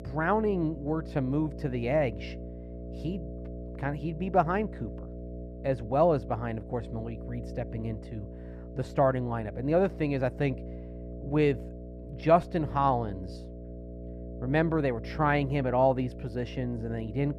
Browning were to move to the edge, he'd kind of he'd be behind Cooper as well as behind of course malik reed stepping into the starting lineup and the other thing is i think with justin hollins remember they were trying him at all these positions and then he didn't